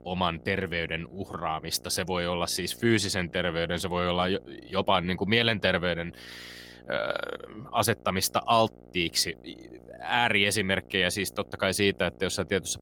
oman terveyden uhraamista. Se voi olla siis fyysisen terveyden, se voi olla jopa niin kuin mielenterveyden ö, asettamista alttiiksi. Ääriesimerkkejä siis totta kai siitä, että jossain tietyssä